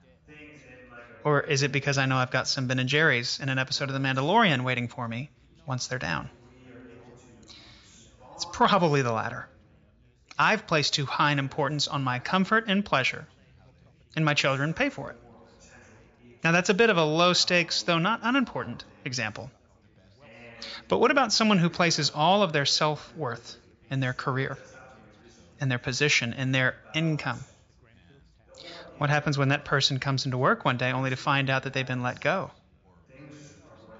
Or is it because I know I've got some Ben and Jerry's in an episode of The Mandalorian waiting for me once they're down? It's probably the latter. I've placed too high an importance on my comfort and pleasure. And my children pay for it. Now that's a bit of a low stakes, though not unimportant, example. But what about someone who places all of their self worth in their career and their position in their income? What happens when that person comes into work one day only to find out that they've been let go?